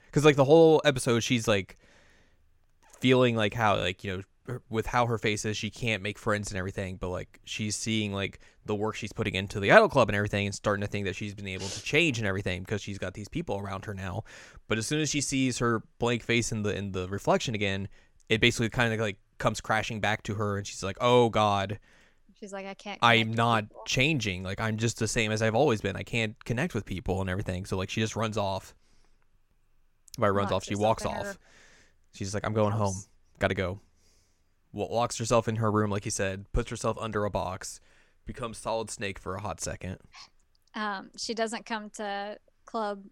cuz like the whole episode she's like feeling like how like you know with how her face is she can't make friends and everything but like she's seeing like the work she's putting into the idol club and everything and starting to think that she's been able to change and everything because she's got these people around her now but as soon as she sees her blank face in the in the reflection again it basically kind of like comes crashing back to her and she's like oh god She's like I can't I'm not with changing like I'm just the same as I've always been. I can't connect with people and everything. So like she just runs off. If I runs off, she walks off. She's like I'm going house. home. Got to go. Walks well, herself in her room like you said, puts herself under a box, becomes solid snake for a hot second. Um she doesn't come to club